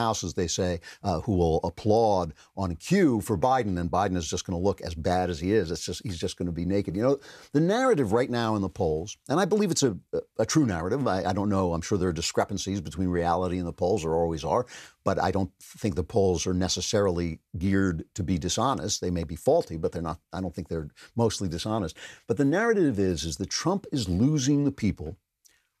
as they say, uh, who will applaud on cue for Biden, then Biden is just going to look as bad as he is. It's just he's just going to be naked. You know the narrative right now in the polls, and I believe it's a, a true narrative. I, I don't know. I'm sure there are discrepancies between reality and the polls. There always are. But I don't think the polls are necessarily geared to be dishonest. They may be faulty, but they're not. I don't think they're mostly dishonest. But the narrative is: is that Trump is losing the people